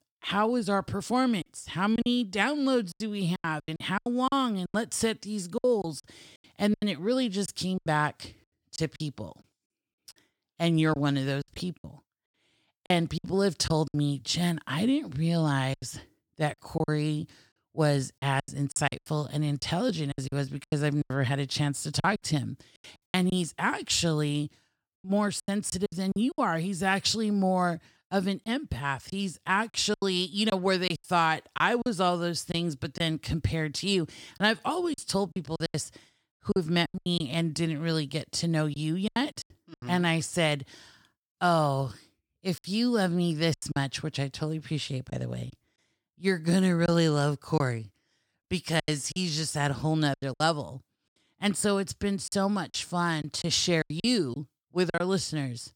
how is our performance? How many downloads do we have? And how long? And let's set these goals. And then it really just came back to people, and you're one of those people. And people have told me, Jen, I didn't realize that Corey. Was as insightful and intelligent as he was because I've never had a chance to talk to him. And he's actually more sensitive than you are. He's actually more of an empath. He's actually, you know, where they thought I was all those things, but then compared to you. And I've always told people this who have met me and didn't really get to know you yet. Mm-hmm. And I said, Oh, if you love me this much, which I totally appreciate, by the way. You're gonna really love Corey because he's just at a whole nother level, and so it's been so much fun to share you with our listeners.